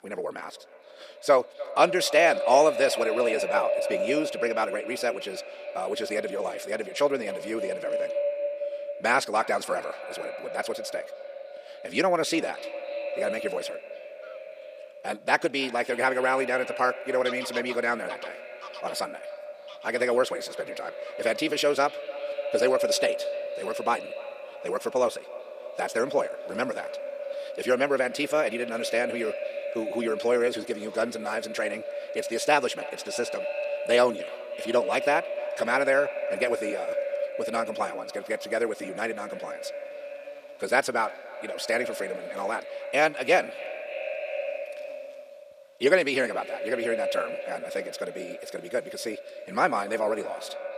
we never wore masks. So understand all of this what it really is about it's being used to bring about a great reset which is uh, which is the end of your life the end of your children the end of you the end of everything mask lockdowns forever is what it what that's what's at stake if you don't want to see that you got to make your voice heard and that could be like they're having a rally down at the park you know what i mean so maybe you go down there that day on a sunday I can think of worse ways to spend your time. If Antifa shows up, because they work for the state, they work for Biden, they work for Pelosi. That's their employer. Remember that. If you're a member of Antifa and you didn't understand who your who who your employer is, who's giving you guns and knives and training, it's the establishment. It's the system. They own you. If you don't like that, come out of there and get with the. Uh, with the non-compliant ones, get, get together with the United Non-Compliance, because that's about you know standing for freedom and and all that. And again, you're going to be hearing about that. You're going to be hearing that term, and I think it's going to be it's going to be good because, see, in my mind, they've already lost.